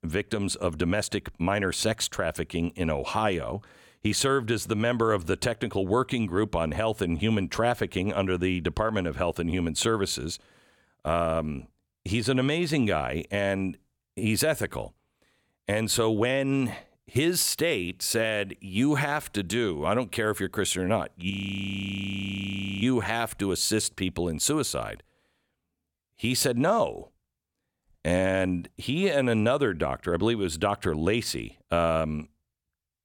victims of domestic minor sex trafficking in Ohio. He served as the member of the Technical Working Group on Health and Human Trafficking under the Department of Health and Human Services. Um, he's an amazing guy. and. He's ethical. And so when his state said, you have to do, I don't care if you're Christian or not, you have to assist people in suicide, he said no. And he and another doctor, I believe it was Dr. Lacey, um,